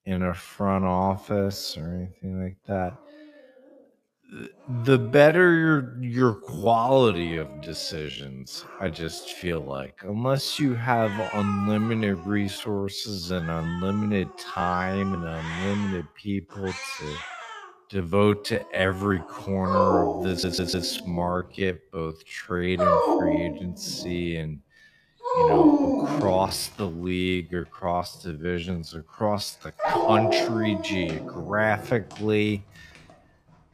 in a front office or anything like that, the better your, your quality of decisions. I just feel like, unless you have unlimited resources and unlimited time and unlimited people to devote to every corner of this market, both trade and free agency, and, you know, across the league, across divisions, across the country, geographically